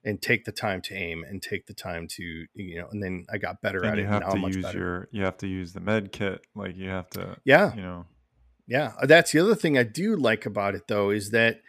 and take the time to aim and take the time to, you know, and then I got better and at you it. Have now to much use better. Your, you have to use the med kit. Like you have to, yeah. you know. Yeah. That's the other thing I do like about it, though, is that